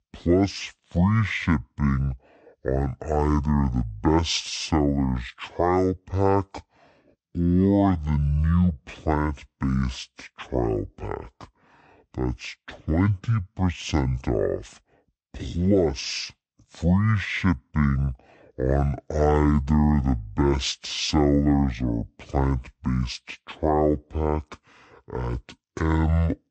plus free shipping on either the Best Sellers Trial Pack or the new plant-based trial pack that's 20% off plus free shipping on either the best sellers or plant-based trial pack at